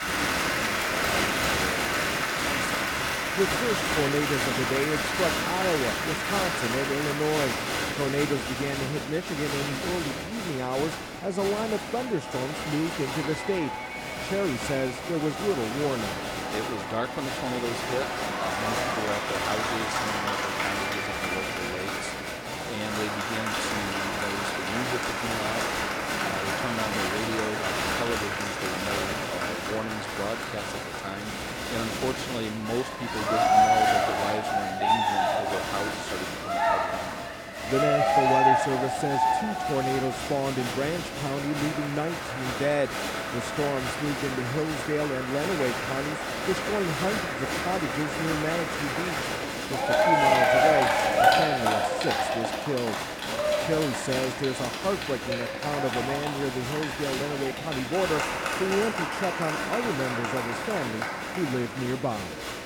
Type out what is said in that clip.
eerie tan color just before uh, sunset. The first tornadoes of the day had struck Iowa, Wisconsin, and Illinois. Tornadoes began to hit Michigan in the early evening hours as a line of thunderstorms moved into the state. Cherry says there was little warning. It was dark when the tornadoes hit. Uh, many people were at their houses, some of them at their cottages at the local lakes, and they began to notice the winds were picking up. Uh, they turned on their radios, on their televisions. There were no uh, warnings broadcast at the time. And unfortunately, most people didn't know that their lives were in danger until their houses started to come apart around them the national weather service says two tornadoes spawned in branch county leaving 19 dead the storms moved into hillsdale and lenawee counties destroying hundreds of cottages near manitou beach just a few miles away a family of six was killed cherry says there's a heartbreaking account of a man near the hillsdale lenawee county border who went to check on other members of his family who lived nearby